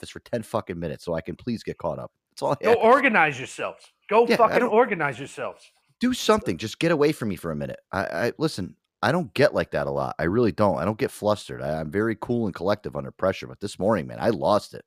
for ten fucking minutes so I can please get caught up. That's all. I go have. organize yourselves. Go yeah, fucking organize yourselves. Do something. Just get away from me for a minute. I, I listen. I don't get like that a lot. I really don't. I don't get flustered. I, I'm very cool and collective under pressure. But this morning, man, I lost it.